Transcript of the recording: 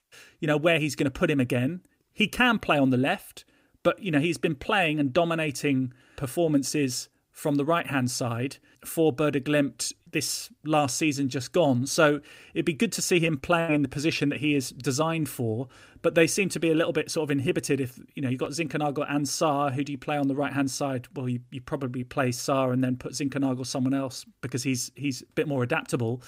you know where he's going to put him again. He can play on the left, but you know he's been playing and dominating performances from the right-hand side for Birda, glimpsed this last season just gone so it'd be good to see him play in the position that he is designed for but they seem to be a little bit sort of inhibited if you know you've got Zinkanago and Saar who do you play on the right hand side well you, you probably play Saar and then put Zinkernagel someone else because he's he's a bit more adaptable